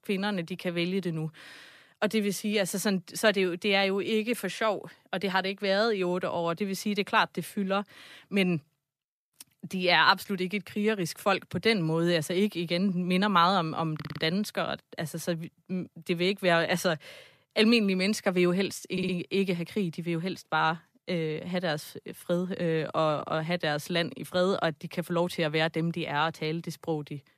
kvinderne de kan vælge det nu og det vil sige, at altså så det, det er jo ikke for sjov, og det har det ikke været i otte år. Og det vil sige, det er klart, det fylder. Men de er absolut ikke et krigerisk folk på den måde Altså ikke igen minder meget om om dansker, og, altså, så Det vil ikke være. Altså, almindelige mennesker vil jo helst ikke have krig. De vil jo helst bare øh, have deres fred øh, og, og have deres land i fred, og at de kan få lov til at være dem, de er og tale det sprog de